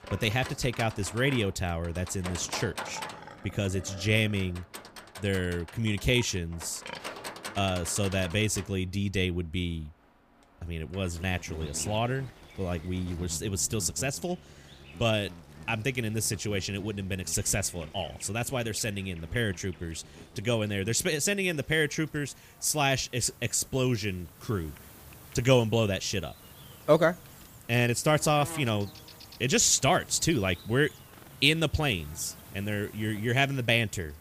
But they have to take out this radio tower that's in this church because it's jamming their communications, uh, so that basically D Day would be. I mean, it was naturally a slaughter, but like we was, it was still successful, but i'm thinking in this situation it wouldn't have been successful at all so that's why they're sending in the paratroopers to go in there they're sp- sending in the paratroopers slash ex- explosion crew to go and blow that shit up okay and it starts off you know it just starts too like we're in the planes and they're you're you're having the banter